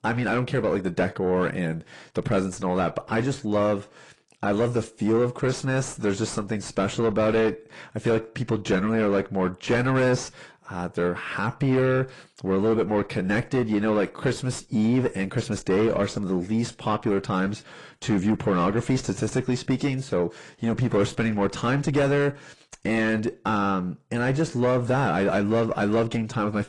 I mean, I don't care about like the decor and the presents and all that. But I just love i love the feel of christmas there's just something special about it i feel like people generally are like more generous uh, they're happier we're a little bit more connected you know like christmas eve and christmas day are some of the least popular times to view pornography statistically speaking so you know people are spending more time together and um, and i just love that I, I love i love getting time with my